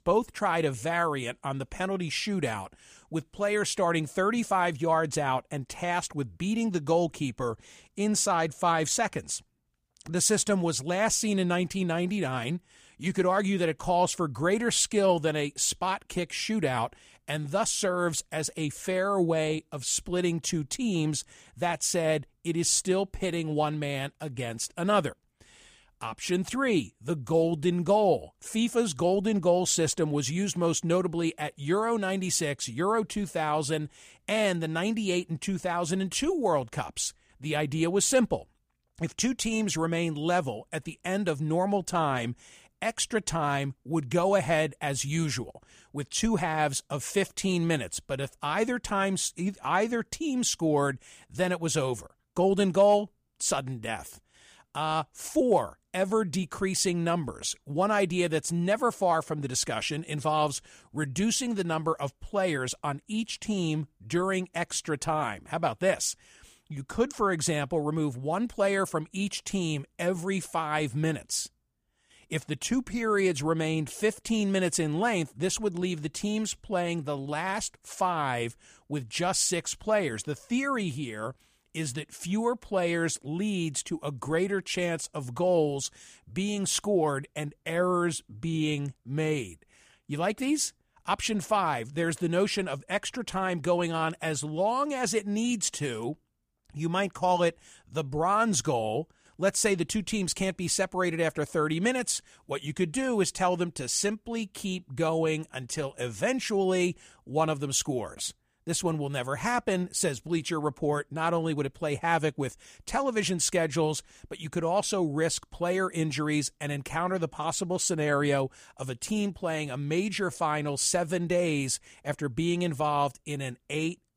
both tried a variant on the penalty shootout with players starting 35 yards out and tasked with beating the goalkeeper inside five seconds. The system was last seen in 1999. You could argue that it calls for greater skill than a spot kick shootout and thus serves as a fair way of splitting two teams. That said, it is still pitting one man against another. Option three, the golden goal. FIFA's golden goal system was used most notably at Euro 96, Euro 2000, and the 98 and 2002 World Cups. The idea was simple. If two teams remained level at the end of normal time, extra time would go ahead as usual, with two halves of 15 minutes. But if either, time, either team scored, then it was over. Golden goal, sudden death. Uh, four, ever decreasing numbers. One idea that's never far from the discussion involves reducing the number of players on each team during extra time. How about this? You could for example remove one player from each team every 5 minutes. If the two periods remained 15 minutes in length, this would leave the teams playing the last 5 with just 6 players. The theory here is that fewer players leads to a greater chance of goals being scored and errors being made? You like these? Option five there's the notion of extra time going on as long as it needs to. You might call it the bronze goal. Let's say the two teams can't be separated after 30 minutes. What you could do is tell them to simply keep going until eventually one of them scores. This one will never happen, says Bleacher Report. Not only would it play havoc with television schedules, but you could also risk player injuries and encounter the possible scenario of a team playing a major final seven days after being involved in an eight